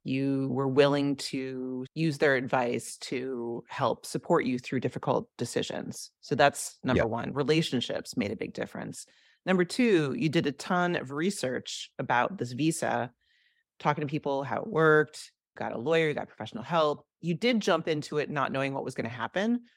you were willing to use their advice to help support you through difficult decisions. So that's number yeah. one. Relationships made a big difference. Number two, you did a ton of research about this visa, talking to people, how it worked, got a lawyer, got professional help. You did jump into it not knowing what was going to happen.